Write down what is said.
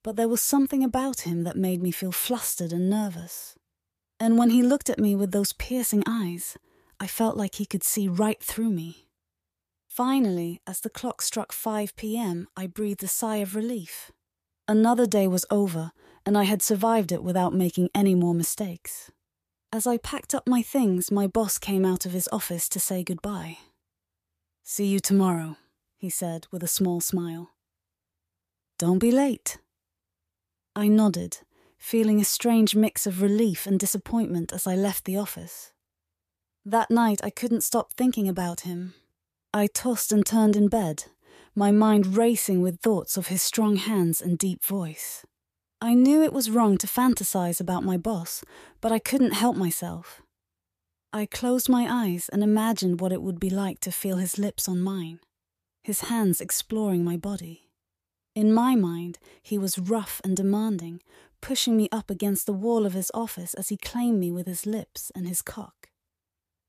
But there was something about him that made me feel flustered and nervous. And when he looked at me with those piercing eyes, I felt like he could see right through me. Finally, as the clock struck 5 p.m., I breathed a sigh of relief. Another day was over. And I had survived it without making any more mistakes. As I packed up my things, my boss came out of his office to say goodbye. See you tomorrow, he said with a small smile. Don't be late. I nodded, feeling a strange mix of relief and disappointment as I left the office. That night I couldn't stop thinking about him. I tossed and turned in bed, my mind racing with thoughts of his strong hands and deep voice. I knew it was wrong to fantasize about my boss, but I couldn't help myself. I closed my eyes and imagined what it would be like to feel his lips on mine, his hands exploring my body. In my mind, he was rough and demanding, pushing me up against the wall of his office as he claimed me with his lips and his cock.